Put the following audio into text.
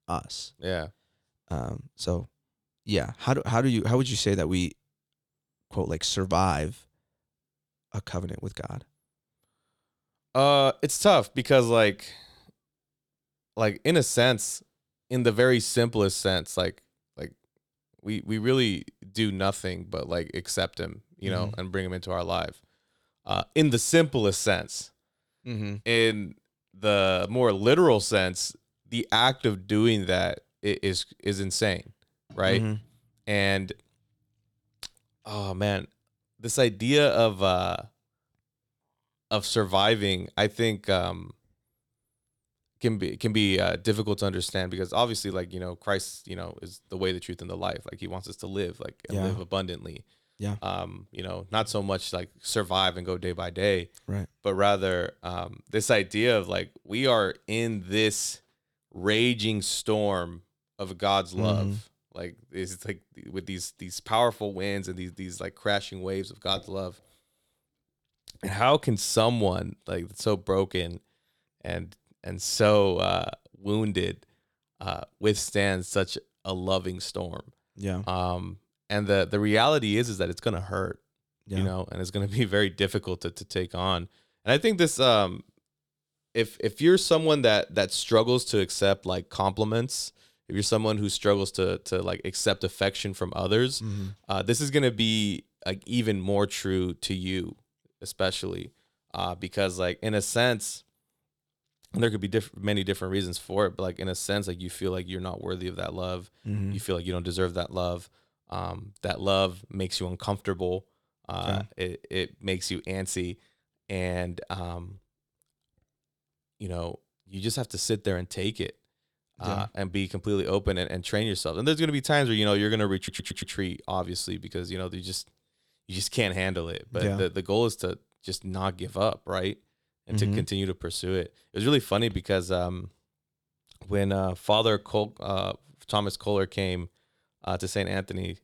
us." Yeah. Um, So, yeah, how do how do you how would you say that we quote like survive a covenant with God? Uh, it's tough because like like in a sense in the very simplest sense like like we we really do nothing but like accept him you mm-hmm. know and bring him into our life uh in the simplest sense mm-hmm. in the more literal sense the act of doing that is is insane right mm-hmm. and oh man this idea of uh of surviving i think um can be, can be uh, difficult to understand because obviously, like, you know, Christ, you know, is the way, the truth, and the life. Like, He wants us to live, like, and yeah. live abundantly. Yeah. Um. You know, not so much like survive and go day by day. Right. But rather, um, this idea of like, we are in this raging storm of God's mm-hmm. love. Like, it's, it's like with these, these powerful winds and these, these like crashing waves of God's love. And how can someone like so broken and and so uh, wounded uh withstand such a loving storm yeah um and the the reality is is that it's going to hurt yeah. you know and it's going to be very difficult to, to take on and i think this um if if you're someone that that struggles to accept like compliments if you're someone who struggles to to like accept affection from others mm-hmm. uh this is going to be like even more true to you especially uh because like in a sense and there could be diff- many different reasons for it, but like in a sense, like you feel like you're not worthy of that love. Mm-hmm. You feel like you don't deserve that love. Um, that love makes you uncomfortable. Uh, okay. it, it makes you antsy and um, you know, you just have to sit there and take it uh, yeah. and be completely open and, and train yourself. And there's going to be times where, you know, you're going to retreat obviously because you know, you just, you just can't handle it. But yeah. the, the goal is to just not give up. Right. And mm-hmm. to continue to pursue it, it was really funny because um, when uh, Father Col- uh, Thomas Kohler came uh, to Saint Anthony,